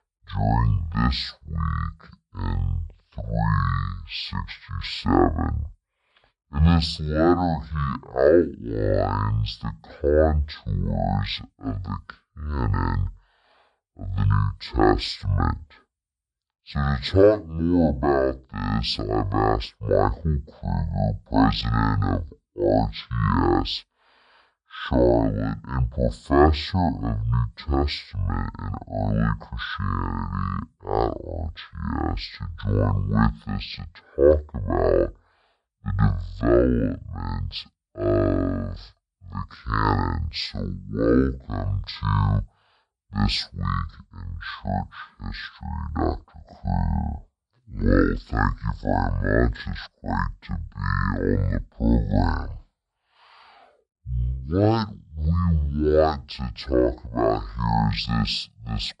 during this week in 367. In this letter, he outlines the contours of the canon of the New Testament. So, to talk more about this, I've asked Michael Kruger, president of RTS Charlotte and professor of New Testament and early Christianity at RTS, to join with us to talk about the development of the canon. So, welcome to This Week in Church History, Dr. Kruger. Well, thank you very much. It's great to be on the program. What we want to talk about here is this this